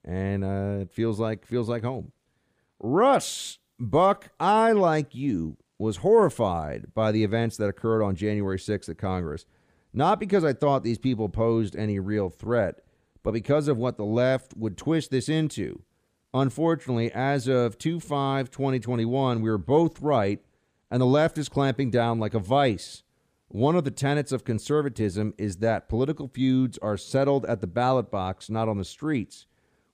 and uh, it feels like feels like home russ Buck, I, like you, was horrified by the events that occurred on January 6th at Congress. Not because I thought these people posed any real threat, but because of what the left would twist this into. Unfortunately, as of 2 5, 2021, we are both right, and the left is clamping down like a vice. One of the tenets of conservatism is that political feuds are settled at the ballot box, not on the streets.